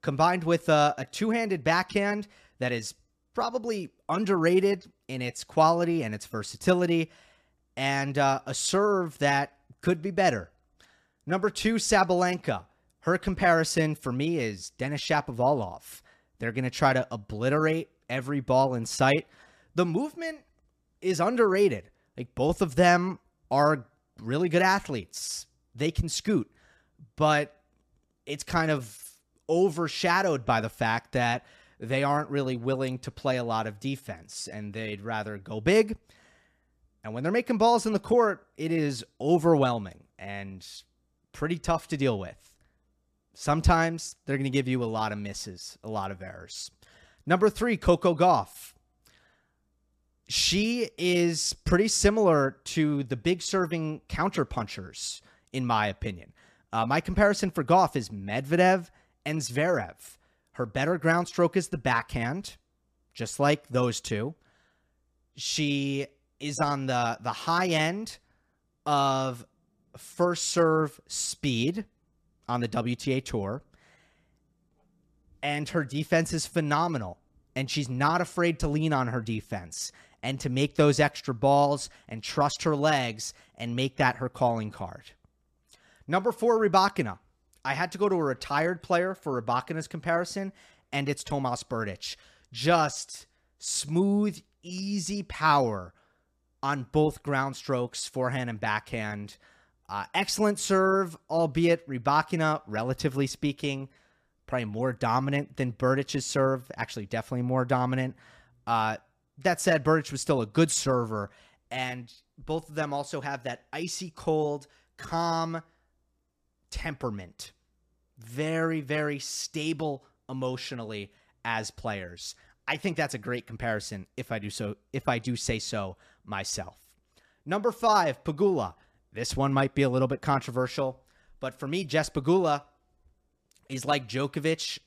combined with a, a two-handed backhand that is probably underrated in its quality and its versatility, and uh, a serve that could be better. Number two, Sabalenka. Her comparison for me is Dennis Shapovalov. They're going to try to obliterate every ball in sight. The movement is underrated. Like both of them are really good athletes, they can scoot, but it's kind of overshadowed by the fact that they aren't really willing to play a lot of defense and they'd rather go big. And when they're making balls in the court, it is overwhelming and pretty tough to deal with. Sometimes they're going to give you a lot of misses, a lot of errors. Number three, Coco Goff. She is pretty similar to the big serving counter punchers, in my opinion. Uh, my comparison for Gauff is Medvedev and Zverev. Her better ground stroke is the backhand, just like those two. She is on the, the high end of first serve speed. On the WTA tour, and her defense is phenomenal, and she's not afraid to lean on her defense and to make those extra balls and trust her legs and make that her calling card. Number four, Ribakina. I had to go to a retired player for Ribakina's comparison, and it's Tomas Burdich. Just smooth, easy power on both ground strokes, forehand and backhand. Uh, excellent serve, albeit Ribakina, relatively speaking, probably more dominant than Burditch's serve. actually definitely more dominant. Uh, that said, Burdich was still a good server and both of them also have that icy cold, calm temperament. very, very stable emotionally as players. I think that's a great comparison if I do so if I do say so myself. Number five, Pagula. This one might be a little bit controversial. But for me, Jess Begula is like Djokovic